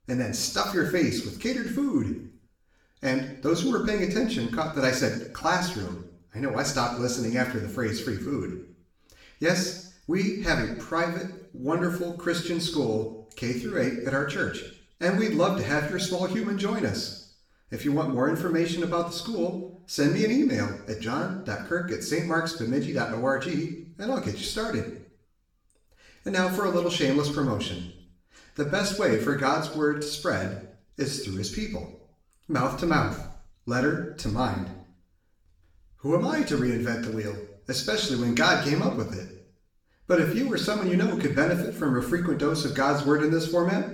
and then stuff your face with catered food. And those who were paying attention caught that I said classroom. I know I stopped listening after the phrase free food. Yes, we have a private wonderful Christian school K through 8 at our church, and we'd love to have your small human join us. If you want more information about the school, send me an email at at org and I'll get you started. And now for a little shameless promotion. The best way for God's word to spread is through his people. Mouth to mouth, letter to mind. Who am I to reinvent the wheel, especially when God came up with it? But if you or someone you know could benefit from a frequent dose of God's Word in this format,